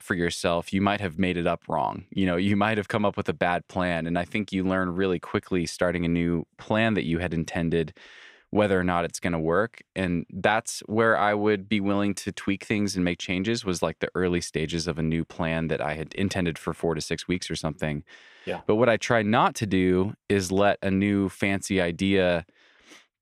for yourself you might have made it up wrong you know you might have come up with a bad plan and i think you learn really quickly starting a new plan that you had intended whether or not it's going to work and that's where i would be willing to tweak things and make changes was like the early stages of a new plan that i had intended for 4 to 6 weeks or something yeah but what i try not to do is let a new fancy idea